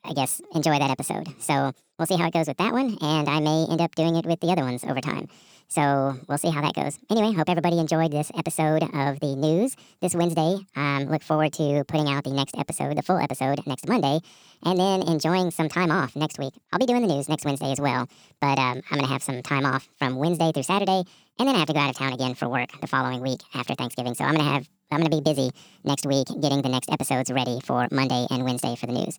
uh, I guess, enjoy that episode. So, we'll see how it goes with that one. And I may end up doing it with the other ones over time. So we'll see how that goes. Anyway, hope everybody enjoyed this episode of the news this Wednesday. I um, look forward to putting out the next episode, the full episode, next Monday, and then enjoying some time off next week. I'll be doing the news next Wednesday as well, but um, I'm going to have some time off from Wednesday through Saturday. And then I have to go out of town again for work the following week after Thanksgiving. so i'm going have I'm gonna be busy next week getting the next episodes ready for Monday and Wednesday for the news.